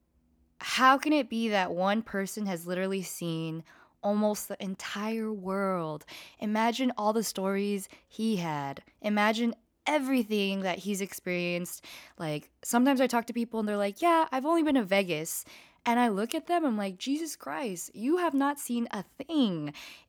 how can it be that one person has literally seen almost the entire world? Imagine all the stories he had. Imagine. Everything that he's experienced. Like, sometimes I talk to people and they're like, Yeah, I've only been to Vegas. And I look at them, I'm like, Jesus Christ, you have not seen a thing.